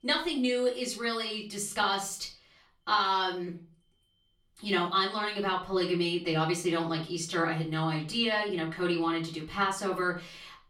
Nothing new is really discussed. Um, you know, I'm learning about polygamy. They obviously don't like Easter. I had no idea. You know, Cody wanted to do Passover.